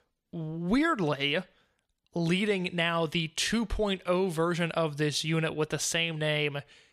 weirdly, leading now the 2.0 version of this unit with the same name